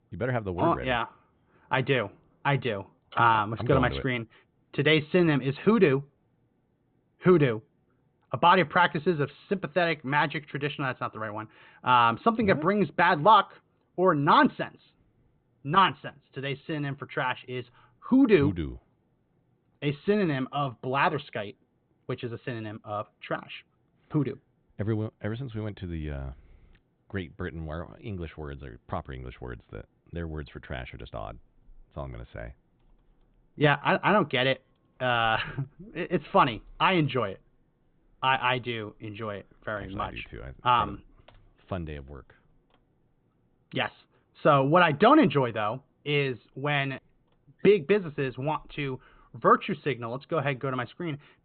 You better have the word so, ready. Yeah, I do. I do. Um, let's I'm go to my to screen. It. Today's synonym is hoodoo. Hoodoo, a body of practices of sympathetic magic. Traditional? That's not the right one. Um, something what? that brings bad luck or nonsense. Nonsense. Today's synonym for trash is hoodoo. hoodoo. A synonym of blatherskite, which is a synonym of trash, poodoo. Every, ever since we went to the uh, Great Britain, where English words are proper English words, that their words for trash are just odd. That's all I'm going to say. Yeah, I, I don't get it. Uh, it. It's funny. I enjoy it. I, I do enjoy it very Actually, much. I do too. It's um, a fun day of work. Yes. So what I don't enjoy though is when big businesses want to. Virtue signal. Let's go ahead and go to my screen.